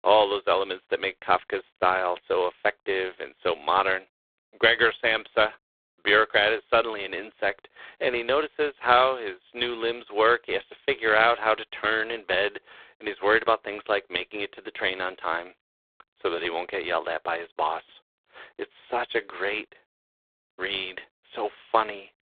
All those elements that make Kafka's style so effective and so modern. Gregor Samsa, bureaucrat, is suddenly an insect and he notices how his new limbs work. He has to figure out how to turn in bed and he's worried about things like making it to the train on time so that he won't get yelled at by his boss. It's such a great read, so funny